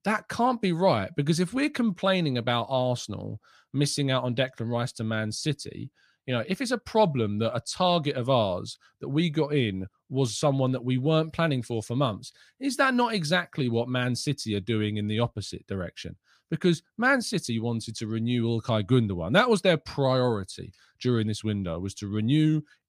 that can't be right because if we're complaining about Arsenal missing out on Declan Rice to Man City, you know, if it's a problem that a target of ours that we got in. Was someone that we weren't planning for for months. Is that not exactly what Man City are doing in the opposite direction? Because Man City wanted to renew Ilkay Gundogan, and that was their priority during this window. Was to renew.